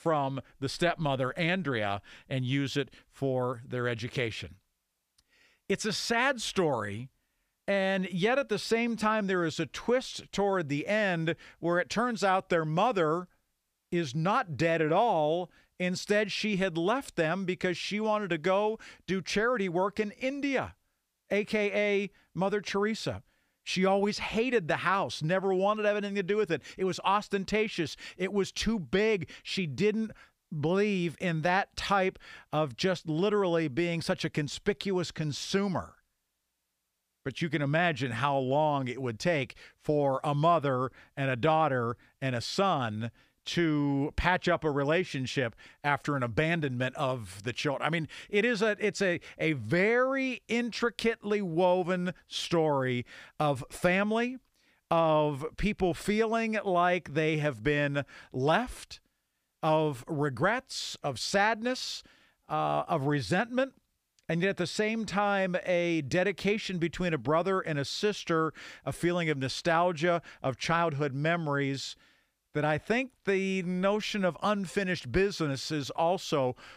the stepmother, Andrea, and use it for their education. It's a sad story. And yet, at the same time, there is a twist toward the end where it turns out their mother is not dead at all. Instead she had left them because she wanted to go do charity work in India aka Mother Teresa. She always hated the house, never wanted to have anything to do with it. It was ostentatious. It was too big. She didn't believe in that type of just literally being such a conspicuous consumer. But you can imagine how long it would take for a mother and a daughter and a son to patch up a relationship after an abandonment of the children i mean it is a it's a, a very intricately woven story of family of people feeling like they have been left of regrets of sadness uh, of resentment and yet at the same time a dedication between a brother and a sister a feeling of nostalgia of childhood memories that I think the notion of unfinished business is also